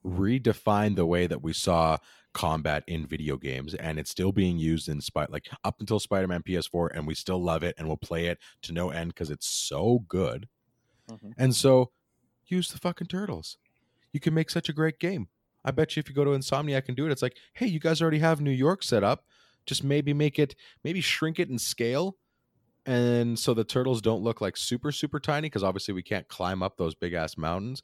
redefined the way that we saw combat in video games, and it's still being used in spite like up until Spider Man PS4, and we still love it and we'll play it to no end because it's so good. Mm-hmm. And so use the fucking turtles. You can make such a great game. I bet you if you go to Insomnia, I can do it. It's like, hey, you guys already have New York set up. Just maybe make it, maybe shrink it and scale. And so the turtles don't look like super, super tiny. Cause obviously we can't climb up those big ass mountains